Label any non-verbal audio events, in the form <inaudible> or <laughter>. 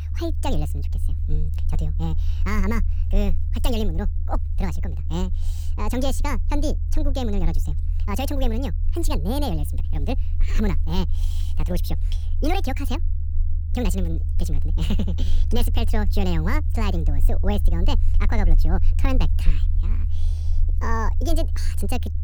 활짝 열렸으면 좋겠어요. 음. 저도요. 예. 아, 아마 그 활짝 열린 문으로 꼭 들어가실 겁니다. 예. 아, 정기혜 씨가 현디 천국의 문을 열어 주세요. 아, 저희 천국의 문은요 한 시간 내내 열려 있습니다. 여러분들 아, 아무나 예. 네. 다 들어오십시오. 이 노래 기억하세요? 기억나시는 분 계신 것 같은데. <laughs> 기네스 펠트로 주연의 영화 슬라이딩 도어스 OST 가운데 아쿠아가 불렀죠. Turn b a c 이게 이제 아, 진짜 그